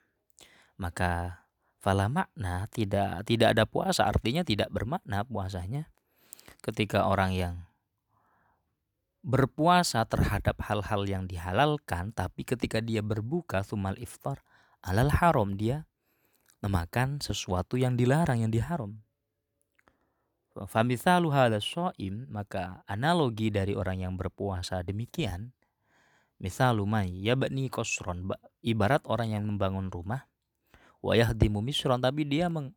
Maka makna tidak tidak ada puasa artinya tidak bermakna puasanya ketika orang yang berpuasa terhadap hal-hal yang dihalalkan tapi ketika dia berbuka summal iftor 'alal haram dia memakan sesuatu yang dilarang yang diharam. maka analogi dari orang yang berpuasa demikian. Misalumai ya bani kosron ibarat orang yang membangun rumah wayah dimumi tapi dia